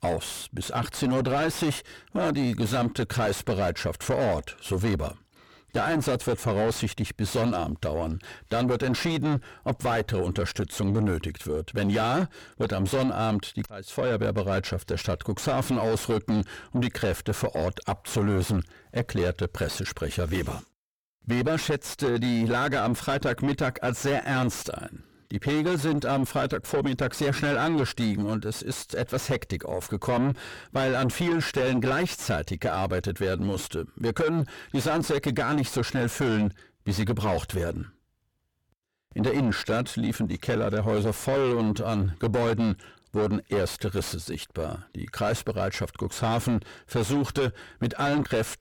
aus. Bis 18.30 Uhr war die gesamte Kreisbereitschaft vor Ort, so Weber. Der Einsatz wird voraussichtlich bis Sonnabend dauern, dann wird entschieden, ob weitere Unterstützung benötigt wird. Wenn ja, wird am Sonnabend die Kreisfeuerwehrbereitschaft der Stadt Cuxhaven ausrücken, um die Kräfte vor Ort abzulösen, erklärte Pressesprecher Weber. Weber schätzte die Lage am Freitagmittag als sehr ernst ein. Die Pegel sind am Freitagvormittag sehr schnell angestiegen und es ist etwas Hektik aufgekommen, weil an vielen Stellen gleichzeitig gearbeitet werden musste. Wir können die Sandsäcke gar nicht so schnell füllen, wie sie gebraucht werden. In der Innenstadt liefen die Keller der Häuser voll und an Gebäuden wurden erste Risse sichtbar. Die Kreisbereitschaft Cuxhaven versuchte, mit allen